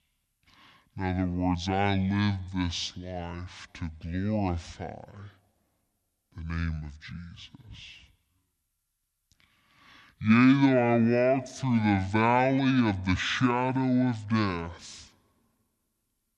in other words i live this life to glorify the name of jesus yea though i walk through the valley of the shadow of death